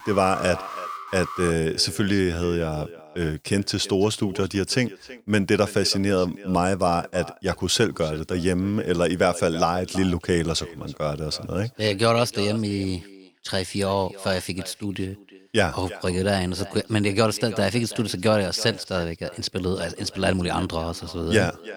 Det var, at, at øh, selvfølgelig havde jeg øh, kendt til store studier og de her ting, men det, der fascinerede mig, var, at jeg kunne selv gøre det derhjemme, eller i hvert fald lege et lille lokal, og så kunne man gøre det og sådan noget, ikke? Det jeg gjorde det også derhjemme i 3-4 år, før jeg fik et studie. Ja. Og rykkede men det jeg det, da jeg fik et studie, så gjorde jeg det også selv stadigvæk. Jeg indspillede, alle mulige andre også, og så videre. Ja,